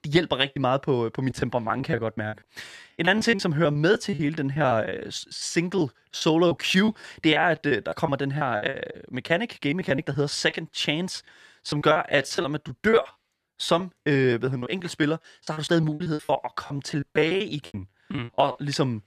Det hjælper rigtig meget på på mit temperament kan jeg godt mærke. En anden ting som hører med til hele den her uh, single solo queue, det er at uh, der kommer den her uh, mechanic, game mechanic der hedder second chance, som gør at selvom at du dør som eh uh, hvad så har du stadig mulighed for at komme tilbage igen. Mm. og ligesom...